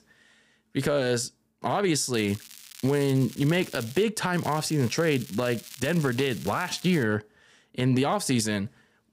because obviously, when you make a big time offseason trade like Denver did last year in the offseason,